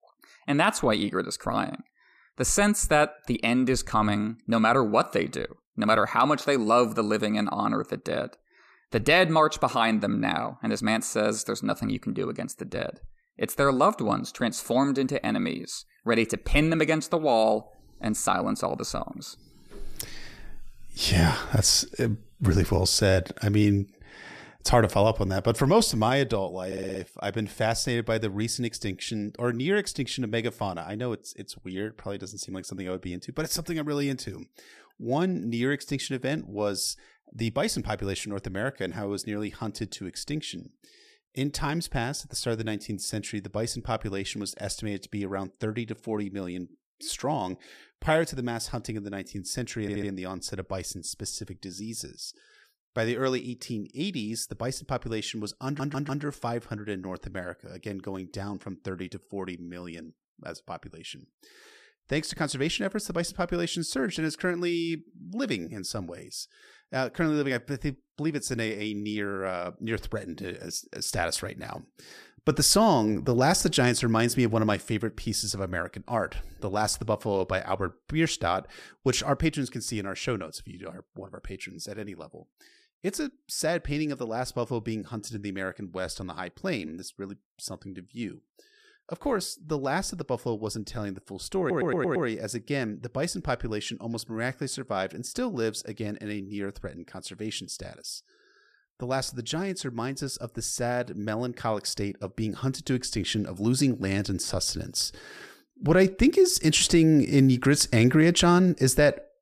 And that's why Egret is crying. The sense that the end is coming, no matter what they do, no matter how much they love the living and honor the dead. The dead march behind them now, and as Mance says, there's nothing you can do against the dead. It's their loved ones transformed into enemies, ready to pin them against the wall and silence all the songs. Yeah, that's really well said. I mean,. It's hard to follow up on that, but for most of my adult life, I've been fascinated by the recent extinction or near extinction of megafauna. I know it's it's weird, probably doesn't seem like something I would be into, but it's something I'm really into. One near extinction event was the bison population in North America and how it was nearly hunted to extinction. In times past, at the start of the 19th century, the bison population was estimated to be around 30 to 40 million strong prior to the mass hunting of the 19th century and the onset of bison-specific diseases. By the early 1880s, the bison population was under 500 in North America. Again, going down from 30 to 40 million as a population. Thanks to conservation efforts, the bison population surged and is currently living in some ways. Uh, currently living, I believe it's in a, a near uh, near threatened uh, status right now. But the song "The Last of the Giants" reminds me of one of my favorite pieces of American art, "The Last of the Buffalo" by Albert Bierstadt, which our patrons can see in our show notes if you are one of our patrons at any level it's a sad painting of the last buffalo being hunted in the american west on the high plain this is really something to view of course the last of the buffalo wasn't telling the full story as again the bison population almost miraculously survived and still lives again in a near threatened conservation status the last of the giants reminds us of the sad melancholic state of being hunted to extinction of losing land and sustenance what i think is interesting in Ygritte's anger at john is that